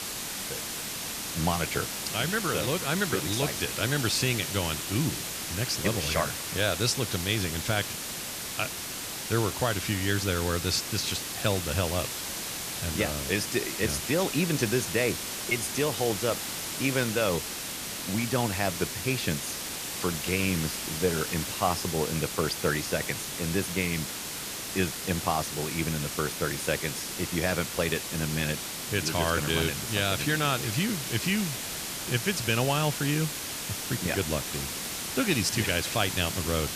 uh, monitor. I remember. It. So it look. I remember it it looked exciting. it. I remember seeing it going. Ooh, next level it sharp. Yeah, this looked amazing. In fact, I, there were quite a few years there where this this just held the hell up. And yeah, uh, it's t- it's know. still even to this day, it still holds up. Even though we don't have the patience for games that are impossible in the first thirty seconds. In this game is impossible even in the first 30 seconds if you haven't played it in a minute it's hard dude. yeah if you're not if you if you if it's been a while for you freaking yeah. good luck dude look at these two guys fighting out in the road